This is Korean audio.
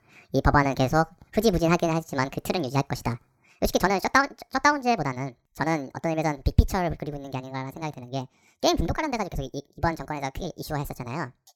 이 법안은 계속 흐지부진하긴 하지만 그 틀은 유지할 것이다. 솔직히 저는 셧다운 셧다운제보다는 저는 어떤 의미선 에 빅피처를 그리고 있는 게 아닌가라는 생각이 드는 게 게임 중독 관련돼 가지고 계속 이, 이번 정권에서 크게 이슈화했었잖아요.